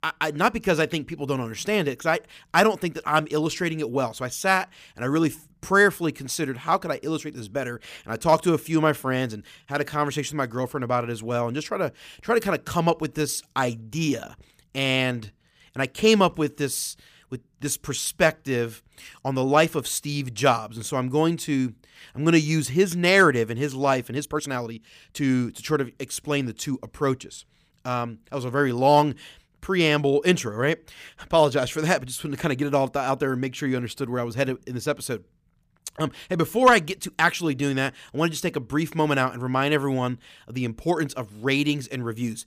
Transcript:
I, not because I think people don't understand it, because I, I don't think that I'm illustrating it well. So I sat and I really prayerfully considered how could I illustrate this better. And I talked to a few of my friends and had a conversation with my girlfriend about it as well, and just try to try to kind of come up with this idea. And and I came up with this with this perspective on the life of Steve Jobs. And so I'm going to I'm going to use his narrative and his life and his personality to to sort of explain the two approaches. Um, that was a very long preamble intro right i apologize for that but just wanted to kind of get it all th- out there and make sure you understood where i was headed in this episode um hey before i get to actually doing that i want to just take a brief moment out and remind everyone of the importance of ratings and reviews